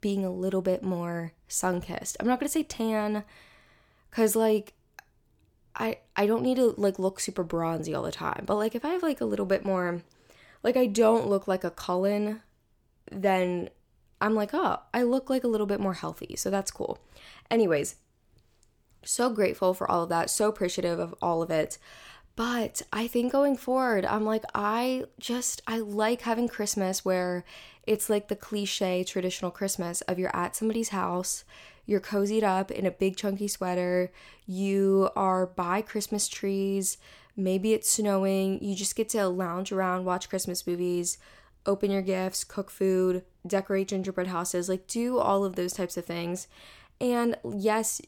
being a little bit more sun kissed. I'm not gonna say tan, cause like I I don't need to like look super bronzy all the time. But like if I have like a little bit more like I don't look like a Cullen, then I'm like, oh, I look like a little bit more healthy, so that's cool. Anyways. So grateful for all of that, so appreciative of all of it. But I think going forward, I'm like, I just, I like having Christmas where it's like the cliche traditional Christmas of you're at somebody's house, you're cozied up in a big chunky sweater, you are by Christmas trees, maybe it's snowing, you just get to lounge around, watch Christmas movies, open your gifts, cook food, decorate gingerbread houses, like do all of those types of things. And yes,